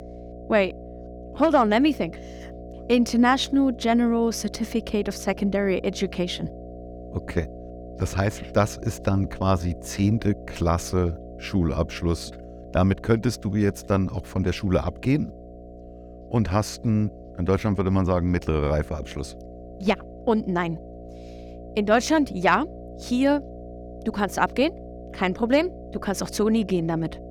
Wait, hold on, let me think. International General Certificate of Secondary Education. Okay. Das heißt, das ist dann quasi zehnte Klasse Schulabschluss. Damit könntest du jetzt dann auch von der Schule abgehen und hast einen, in Deutschland würde man sagen, mittlere Reifeabschluss. Ja und nein. In Deutschland ja. Hier, du kannst abgehen, kein Problem. Du kannst auch zur Uni gehen damit.